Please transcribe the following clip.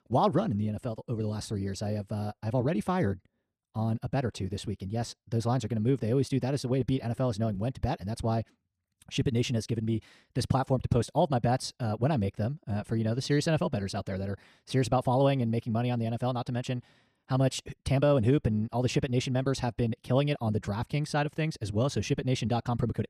wild run in the NFL over the last three years. I have uh, I've already fired. On a bet or two this week, and yes, those lines are going to move, they always do. That is the way to beat NFL is knowing when to bet, and that's why Ship Nation has given me this platform to post all of my bets uh, when I make them uh, for you know the serious NFL bettors out there that are serious about following and making money on the NFL, not to mention how much. Tambo and Hoop and all the Ship It Nation members have been killing it on the DraftKings side of things as well. So, shipitnation.com, promo code